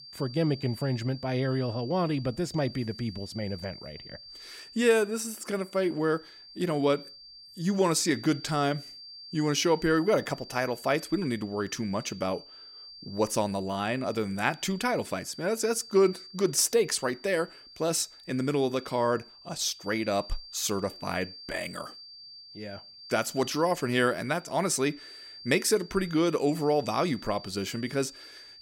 for gimmick infringement by ariel Helwani, but this might be the people's main event right here yeah this is the kind of fight where you know what you want to see a good time you want to show up here we got a couple title fights we don't need to worry too much about what's on the line other than that two title fights man that's that's good good stakes right there plus in the middle of the card a straight up certified banger yeah that's what you're offering here and that honestly makes it a pretty good overall value proposition because